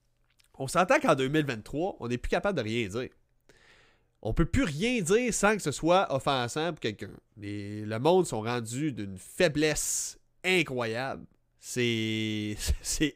On s'entend qu'en 2023, on n'est plus capable de rien dire. On peut plus rien dire sans que ce soit offensant pour quelqu'un. Et le monde sont rendu d'une faiblesse incroyable. C'est... C'est